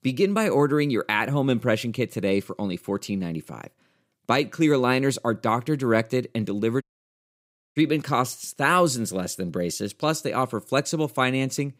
begin by ordering your at-home impression kit today for only $14.95 bite clear aligners are doctor directed and delivered treatment costs thousands less than braces plus they offer flexible financing